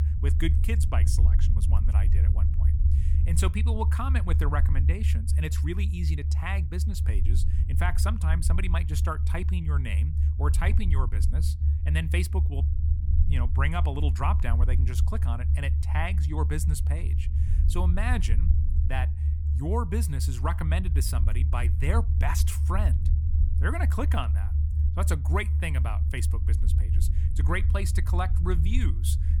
with good kids' bike selection, was one that I did at one point. And so people will comment with their recommendations, and it's really easy to tag business pages. In fact, sometimes somebody might just start typing your name or typing your business, and then Facebook will, you know, bring up a little drop down where they can just click on it and it tags your business page. So imagine that your business is recommended to somebody by their best friend, they're going to click on that. So that's a great thing about Facebook business pages. It's a great place to collect reviews.